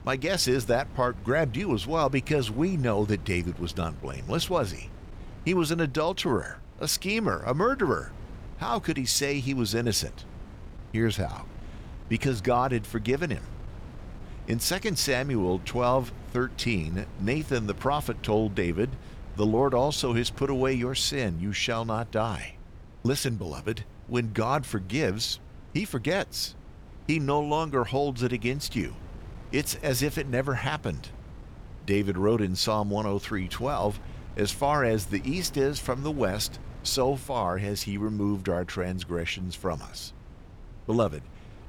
My guess is that part grabbed you as well because we know that David was not blameless was he? He was an adulterer, a schemer, a murderer. How could he say he was innocent? Here's how. Because God had forgiven him. In 2 Samuel 12:13, Nathan the prophet told David, the lord also has put away your sin you shall not die listen beloved when god forgives he forgets he no longer holds it against you it's as if it never happened david wrote in psalm 103:12 as far as the east is from the west so far has he removed our transgressions from us beloved